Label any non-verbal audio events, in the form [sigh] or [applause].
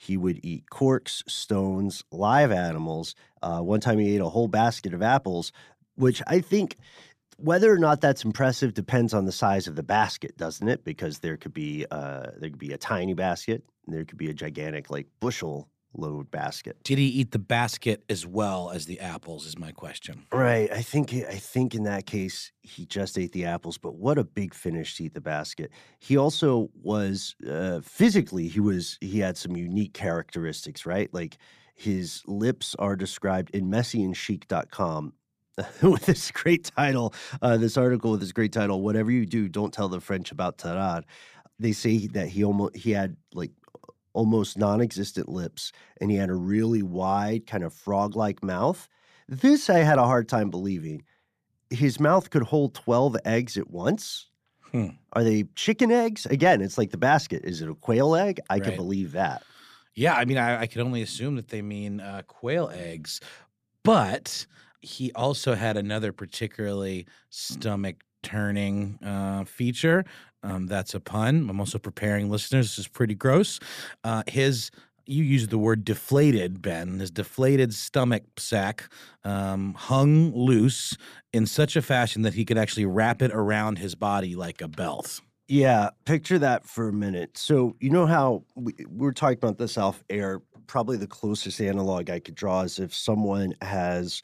he would eat corks, stones, live animals. Uh, one time he ate a whole basket of apples, which I think. Whether or not that's impressive depends on the size of the basket, doesn't it? Because there could be uh, there could be a tiny basket, and there could be a gigantic like bushel load basket. Did he eat the basket as well as the apples? Is my question. Right, I think I think in that case he just ate the apples. But what a big finish to eat the basket! He also was uh, physically he was he had some unique characteristics, right? Like his lips are described in MessyAndChic.com. [laughs] with this great title uh, this article with this great title whatever you do don't tell the french about tarad they say that he almost he had like almost non-existent lips and he had a really wide kind of frog-like mouth this i had a hard time believing his mouth could hold 12 eggs at once hmm. are they chicken eggs again it's like the basket is it a quail egg i right. can believe that yeah i mean i, I could only assume that they mean uh, quail eggs but he also had another particularly stomach-turning uh, feature um, that's a pun i'm also preparing listeners this is pretty gross uh, his you use the word deflated ben his deflated stomach sack um, hung loose in such a fashion that he could actually wrap it around his body like a belt yeah picture that for a minute so you know how we, we're talking about this off-air probably the closest analog i could draw is if someone has